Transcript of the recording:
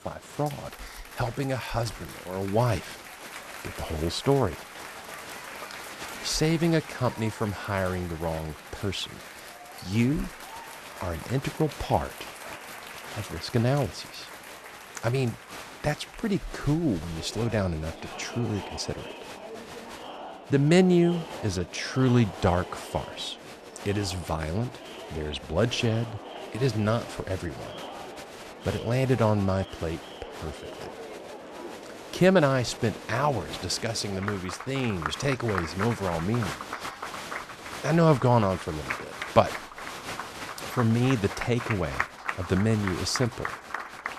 fraud. Helping a husband or a wife get the whole story. Saving a company from hiring the wrong person. You are an integral part. Of risk analysis. I mean, that's pretty cool when you slow down enough to truly consider it. The menu is a truly dark farce. It is violent, there is bloodshed, it is not for everyone, but it landed on my plate perfectly. Kim and I spent hours discussing the movie's themes, takeaways, and overall meaning. I know I've gone on for a little bit, but for me, the takeaway. Of the menu is simple.